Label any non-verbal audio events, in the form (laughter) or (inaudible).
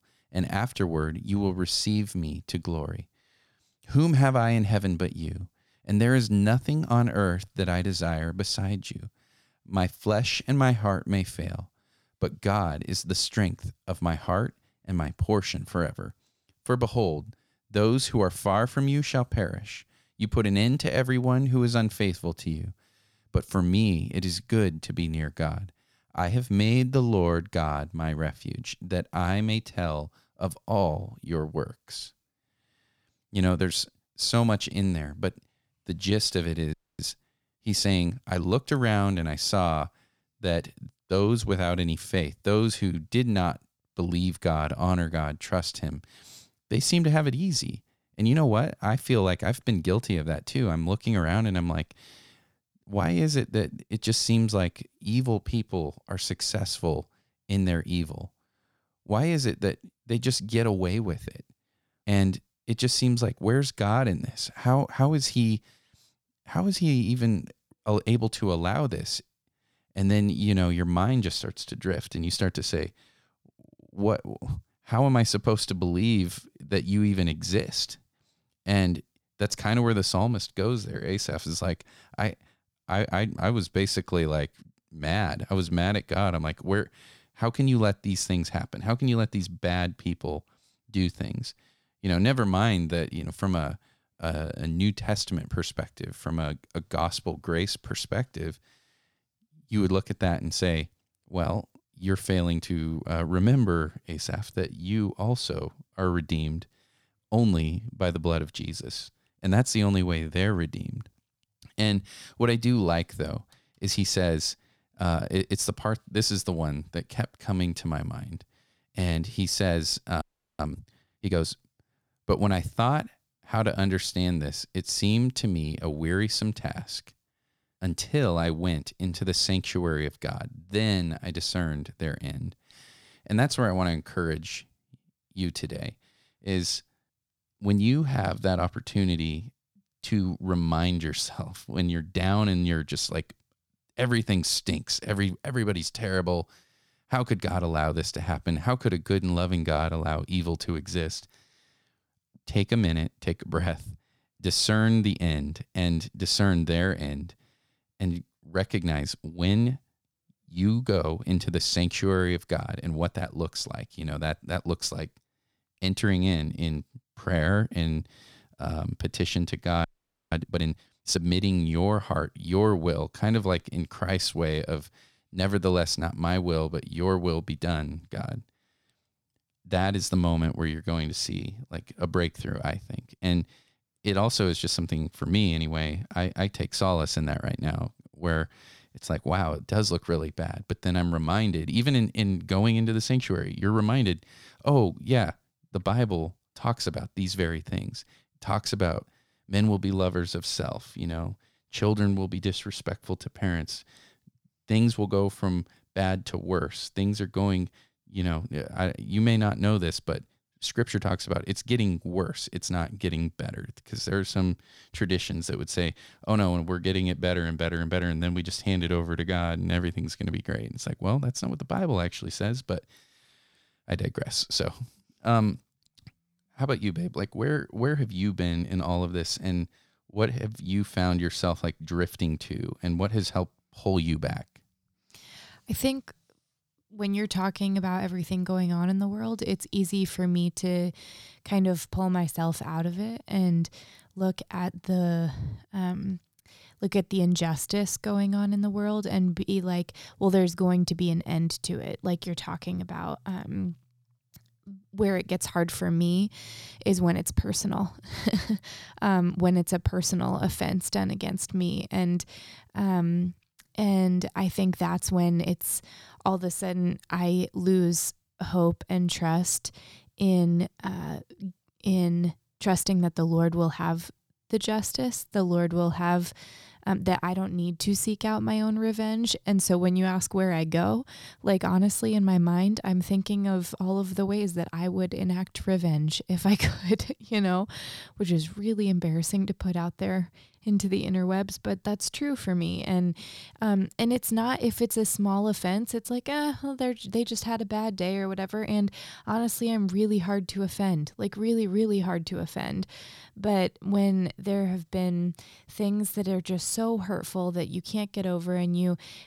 And afterward you will receive me to glory. Whom have I in heaven but you? And there is nothing on earth that I desire beside you. My flesh and my heart may fail, but God is the strength of my heart and my portion forever. For behold, those who are far from you shall perish. You put an end to everyone who is unfaithful to you. But for me, it is good to be near God. I have made the Lord God my refuge, that I may tell of all your works. You know, there's so much in there, but the gist of it is he's saying, I looked around and I saw that those without any faith, those who did not believe God, honor God, trust him, they seem to have it easy and you know what? i feel like i've been guilty of that too. i'm looking around and i'm like, why is it that it just seems like evil people are successful in their evil? why is it that they just get away with it? and it just seems like where's god in this? how, how, is, he, how is he even able to allow this? and then, you know, your mind just starts to drift and you start to say, what, how am i supposed to believe that you even exist? And that's kind of where the psalmist goes there. Asaph is like, I, I, I was basically like mad. I was mad at God. I'm like, where? How can you let these things happen? How can you let these bad people do things? You know, never mind that. You know, from a, a New Testament perspective, from a, a gospel grace perspective, you would look at that and say, well, you're failing to remember Asaph that you also are redeemed. Only by the blood of Jesus, and that's the only way they're redeemed. And what I do like, though, is he says uh, it's the part. This is the one that kept coming to my mind. And he says um, he goes. But when I thought how to understand this, it seemed to me a wearisome task. Until I went into the sanctuary of God, then I discerned their end. And that's where I want to encourage you today. Is when you have that opportunity to remind yourself when you're down and you're just like everything stinks every everybody's terrible how could god allow this to happen how could a good and loving god allow evil to exist take a minute take a breath discern the end and discern their end and recognize when you go into the sanctuary of god and what that looks like you know that that looks like entering in in Prayer and um, petition to God, but in submitting your heart, your will, kind of like in Christ's way of nevertheless, not my will, but your will be done, God. That is the moment where you're going to see like a breakthrough, I think. And it also is just something for me, anyway. I, I take solace in that right now, where it's like, wow, it does look really bad. But then I'm reminded, even in, in going into the sanctuary, you're reminded, oh, yeah, the Bible talks about these very things talks about men will be lovers of self you know children will be disrespectful to parents things will go from bad to worse things are going you know I, you may not know this but scripture talks about it's getting worse it's not getting better because there are some traditions that would say oh no and we're getting it better and better and better and then we just hand it over to god and everything's going to be great and it's like well that's not what the bible actually says but i digress so um how about you babe? Like where where have you been in all of this and what have you found yourself like drifting to and what has helped pull you back? I think when you're talking about everything going on in the world, it's easy for me to kind of pull myself out of it and look at the um, look at the injustice going on in the world and be like, well there's going to be an end to it like you're talking about um where it gets hard for me is when it's personal (laughs) um when it's a personal offense done against me and um and I think that's when it's all of a sudden I lose hope and trust in uh in trusting that the lord will have the justice the lord will have um, that I don't need to seek out my own revenge. And so when you ask where I go, like honestly, in my mind, I'm thinking of all of the ways that I would enact revenge if I could, you know, which is really embarrassing to put out there into the interwebs, but that's true for me. And, um, and it's not, if it's a small offense, it's like, uh, eh, well, they they just had a bad day or whatever. And honestly, I'm really hard to offend, like really, really hard to offend. But when there have been things that are just so hurtful that you can't get over and you